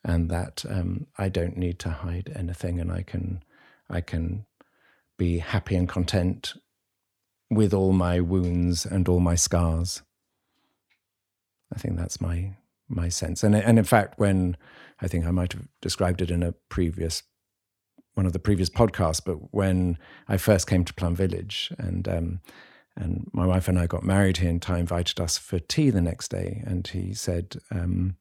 and that um, I don't need to hide anything, and I can, I can be happy and content with all my wounds and all my scars. I think that's my my sense, and and in fact, when I think I might have described it in a previous. One of the previous podcasts, but when I first came to Plum Village and um, and my wife and I got married here, in time, invited us for tea the next day, and he said um,